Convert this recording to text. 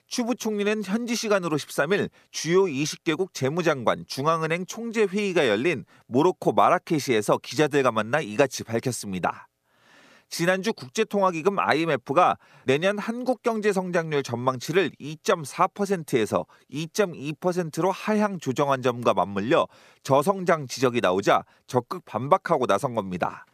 추부총리는 현지 시간으로 13일 주요 20개국 재무장관 중앙은행 총재회의가 열린 모로코 마라케시에서 기자들과 만나 이같이 밝혔습니다. 지난주 국제통화기금 IMF가 내년 한국경제성장률 전망치를 2.4%에서 2.2%로 하향 조정한 점과 맞물려 저성장 지적이 나오자 적극 반박하고 나선 겁니다.